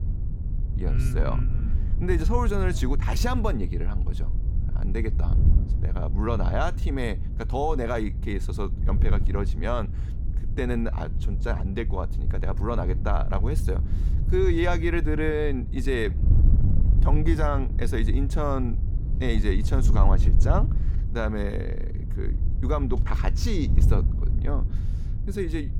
음. 근데 이제 서울전을 지고 다시 한번 얘기를 한 거죠. 안 되겠다. 내가 물러나야 팀에 그러니까 더 내가 이렇게 있어서 연패가 길어지면 그때는 존재 아, 안될것 같으니까 내가 물러나겠다라고 했어요. 그 이야기를 들은 이제 경기장에서 이제 인천의 이제 이천수 강화 실장. 그다음에 그 다음에 그유 감독 다 같이 있었거든요. 그래서 이제